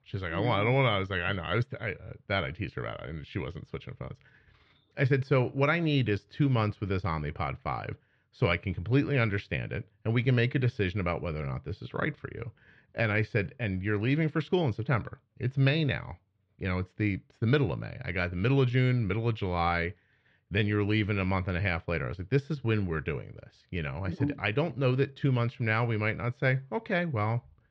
She's like, I don't want I, don't want it. I was like, I know. I was t- I, uh, that I teased her about. And she wasn't switching phones. I said, so what I need is two months with this OmniPod 5 so I can completely understand it. And we can make a decision about whether or not this is right for you. And I said, and you're leaving for school in September. It's May now. You know, it's the, it's the middle of May. I got the middle of June, middle of July then you're leaving a month and a half later i was like this is when we're doing this you know i said i don't know that two months from now we might not say okay well